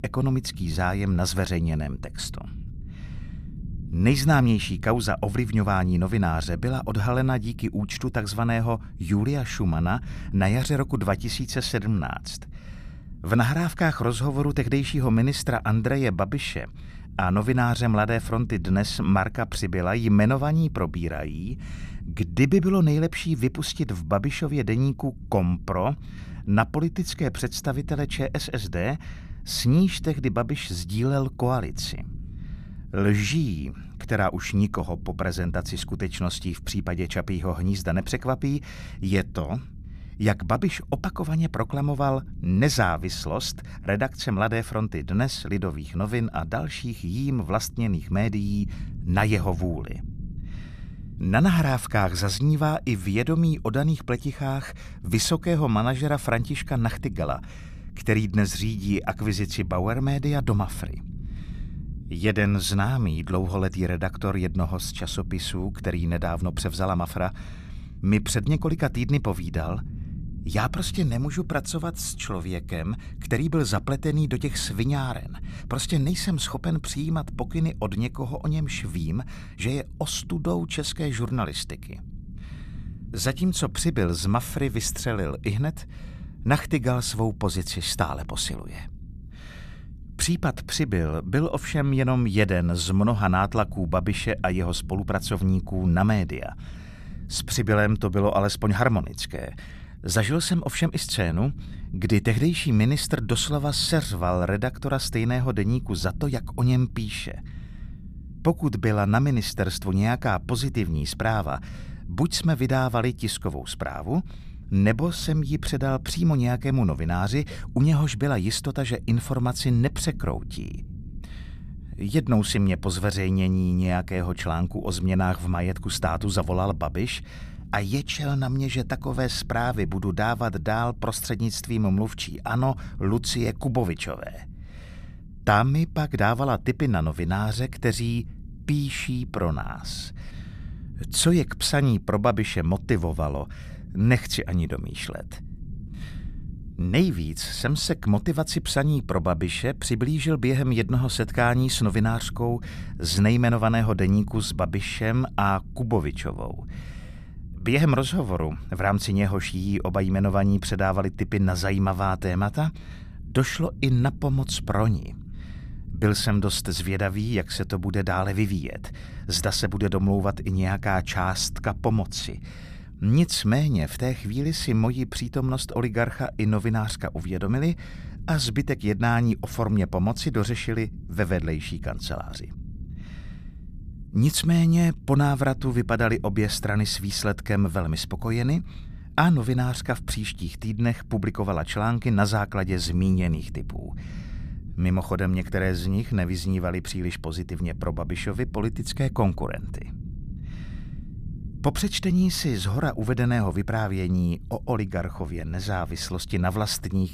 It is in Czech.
ekonomický zájem na zveřejněném textu. Nejznámější kauza ovlivňování novináře byla odhalena díky účtu tzv. Julia Schumana na jaře roku 2017. V nahrávkách rozhovoru tehdejšího ministra Andreje Babiše a novináře Mladé fronty dnes Marka Přibyla jmenovaní probírají, kdyby bylo nejlepší vypustit v Babišově deníku kompro na politické představitele ČSSD, s níž tehdy Babiš sdílel koalici. Lží, která už nikoho po prezentaci skutečností v případě Čapího hnízda nepřekvapí, je to, jak Babiš opakovaně proklamoval nezávislost redakce Mladé fronty Dnes, Lidových novin a dalších jím vlastněných médií na jeho vůli. Na nahrávkách zaznívá i vědomí o daných pletichách vysokého manažera Františka Nachtigala, který dnes řídí akvizici Bauer Media do Mafry. Jeden známý dlouholetý redaktor jednoho z časopisů, který nedávno převzala Mafra, mi před několika týdny povídal, já prostě nemůžu pracovat s člověkem, který byl zapletený do těch sviňáren. Prostě nejsem schopen přijímat pokyny od někoho, o němž vím, že je ostudou české žurnalistiky. Zatímco přibyl z mafry, vystřelil ihned, hned, nachtigal svou pozici stále posiluje. Případ přibyl byl ovšem jenom jeden z mnoha nátlaků Babiše a jeho spolupracovníků na média. S přibylem to bylo alespoň harmonické, Zažil jsem ovšem i scénu, kdy tehdejší ministr doslova seřval redaktora stejného deníku za to, jak o něm píše. Pokud byla na ministerstvu nějaká pozitivní zpráva, buď jsme vydávali tiskovou zprávu, nebo jsem ji předal přímo nějakému novináři, u něhož byla jistota, že informaci nepřekroutí. Jednou si mě po zveřejnění nějakého článku o změnách v majetku státu zavolal Babiš, a ječel na mě, že takové zprávy budu dávat dál prostřednictvím mluvčí Ano Lucie Kubovičové. Tam mi pak dávala tipy na novináře, kteří píší pro nás. Co je k psaní pro babiše motivovalo, nechci ani domýšlet. Nejvíc jsem se k motivaci psaní pro babiše přiblížil během jednoho setkání s novinářkou z nejmenovaného denníku s babišem a Kubovičovou. Během rozhovoru, v rámci něhož jí oba jmenovaní předávali typy na zajímavá témata, došlo i na pomoc pro ní. Byl jsem dost zvědavý, jak se to bude dále vyvíjet. Zda se bude domlouvat i nějaká částka pomoci. Nicméně v té chvíli si moji přítomnost oligarcha i novinářka uvědomili a zbytek jednání o formě pomoci dořešili ve vedlejší kanceláři. Nicméně po návratu vypadaly obě strany s výsledkem velmi spokojeny a novinářka v příštích týdnech publikovala články na základě zmíněných typů. Mimochodem, některé z nich nevyznívaly příliš pozitivně pro Babišovi politické konkurenty. Po přečtení si zhora uvedeného vyprávění o oligarchově nezávislosti na